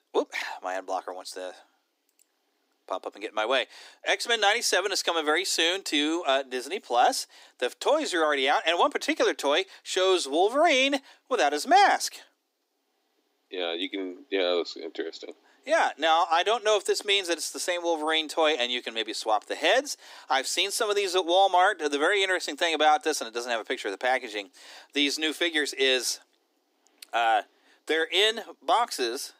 whoop, my ad blocker wants to pop up and get in my way. x-men 97 is coming very soon to uh, disney plus. the f- toys are already out. and one particular toy shows wolverine without his mask. yeah, you can. yeah, that looks interesting. Yeah, now I don't know if this means that it's the same Wolverine toy and you can maybe swap the heads. I've seen some of these at Walmart. The very interesting thing about this, and it doesn't have a picture of the packaging, these new figures is uh, they're in boxes.